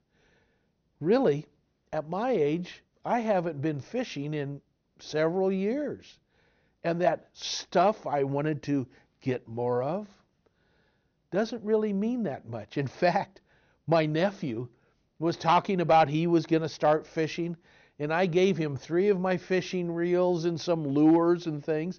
really, at my age, I haven't been fishing in several years. And that stuff I wanted to get more of doesn't really mean that much. In fact, my nephew was talking about he was going to start fishing and i gave him three of my fishing reels and some lures and things